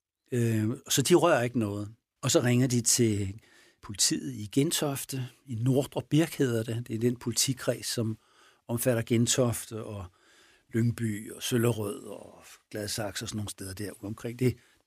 Så de rører ikke noget. Og så ringer de til politiet i Gentofte, i nord og Birk hedder det. det. er den politikreds, som omfatter Gentofte og Lyngby og Søllerød og Gladsaks og sådan nogle steder der omkring det.